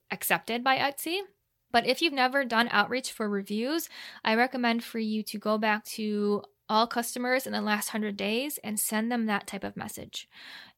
accepted by Etsy. But if you've never done outreach for reviews, I recommend for you to go back to all customers in the last 100 days and send them that type of message